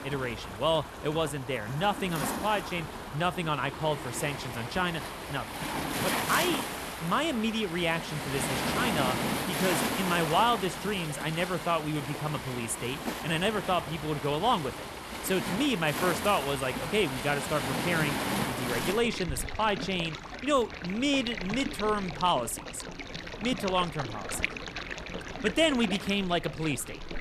iteration. Well, it wasn't there. Nothing on the supply chain. Nothing on. I called for sanctions on China. Nothing. But I my immediate reaction to this was china because in my wildest dreams i never thought we would become a police state and i never thought people would go along with it so to me my first thought was like okay we gotta start preparing the deregulation the supply chain you know mid midterm policies mid to long term policies but then we became like a police state